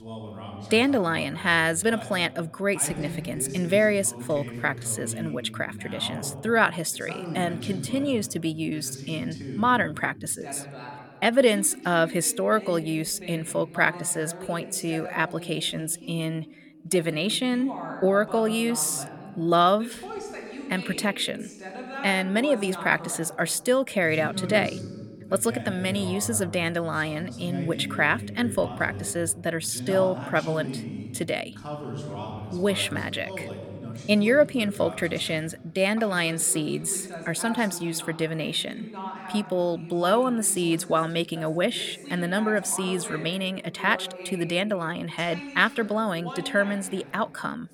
Dandelion has been a plant of great significance in various folk practices and witchcraft traditions throughout history and continues to be used in modern practices. Evidence of historical use in folk practices point to applications in divination, oracle use, love, and protection. And many of these practices are still carried out today. Let's look at the many uses of dandelion in witchcraft and folk practices that are still prevalent today. Wish magic. In European folk traditions, dandelion seeds are sometimes used for divination. People blow on the seeds while making a wish, and the number of seeds remaining attached to the dandelion head after blowing determines the outcome